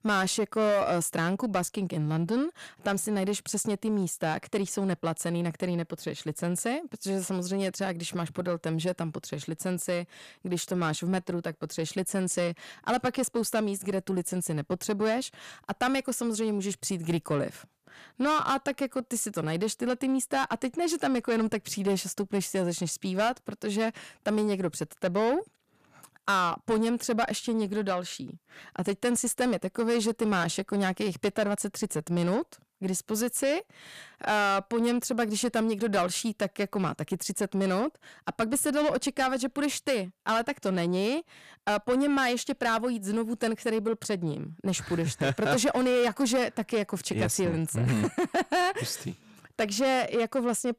máš jako stránku Busking in London, tam si najdeš přesně ty místa, které jsou neplacené, na které nepotřebuješ licenci, protože samozřejmě třeba, když máš podeltem, že tam potřebuješ licenci, když to máš v metru, tak potřebuješ licenci, ale pak je spousta míst, kde tu licenci nepotřebuješ a tam jako samozřejmě můžeš přijít kdykoliv. No a tak jako ty si to najdeš, tyhle ty místa a teď ne, že tam jako jenom tak přijdeš a stupneš si a začneš zpívat, protože tam je někdo před tebou a po něm třeba ještě někdo další. A teď ten systém je takový, že ty máš jako nějakých 25-30 minut, k dispozici, a po něm třeba, když je tam někdo další, tak jako má taky 30 minut a pak by se dalo očekávat, že půjdeš ty, ale tak to není, a po něm má ještě právo jít znovu ten, který byl před ním, než půjdeš ty, protože on je jakože taky jako v čekací Jasně. lince. Mhm. Takže jako vlastně